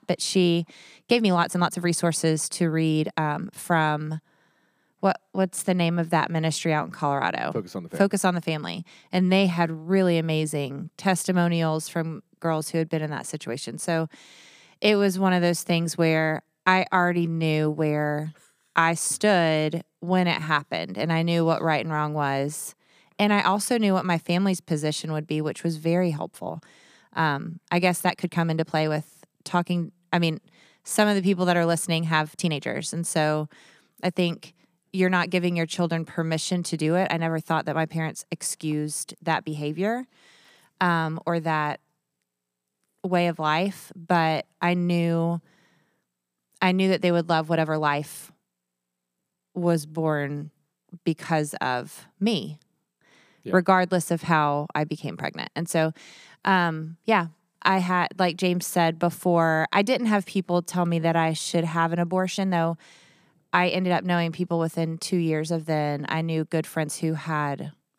but she gave me lots and lots of resources to read um, from. What, what's the name of that ministry out in colorado focus on the family focus on the family and they had really amazing testimonials from girls who had been in that situation so it was one of those things where i already knew where i stood when it happened and i knew what right and wrong was and i also knew what my family's position would be which was very helpful um, i guess that could come into play with talking i mean some of the people that are listening have teenagers and so i think you're not giving your children permission to do it i never thought that my parents excused that behavior um, or that way of life but i knew i knew that they would love whatever life was born because of me yeah. regardless of how i became pregnant and so um, yeah i had like james said before i didn't have people tell me that i should have an abortion though I ended up knowing people within two years of then. I knew good friends who had